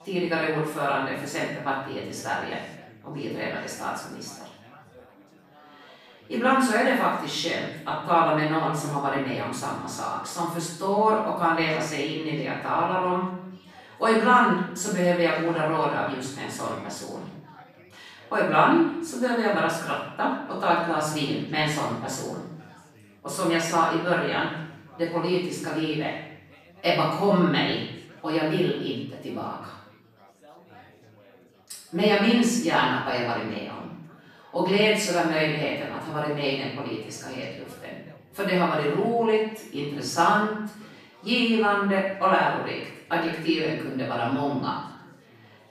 tidigare ordförande för Centerpartiet i Sverige och biträdande statsminister. Ibland så är det faktiskt skönt att tala med någon som har varit med om samma sak, som förstår och kan leva sig in i det jag talar om. Och ibland så behöver jag goda råd av just en sån person. Och ibland så behöver jag bara skratta och ta ett glas vin med en sån person. Och som jag sa i början, det politiska livet är bakom mig och jag vill inte tillbaka. Men jag minns gärna vad jag varit med om och gläds över möjligheten att ha varit med i den politiska hetluften. För det har varit roligt, intressant, givande och lärorikt. Adjektiven kunde vara många.